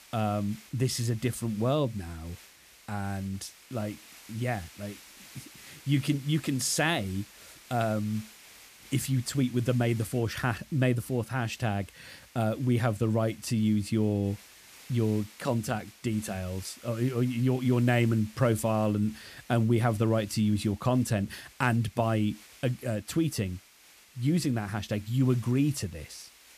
this is a different world now and like yeah like you can you can say um if you tweet with the may the fourth may the fourth hashtag uh we have the right to use your your contact details or your your name and profile and and we have the right to use your content and by uh, uh, tweeting using that hashtag you agree to this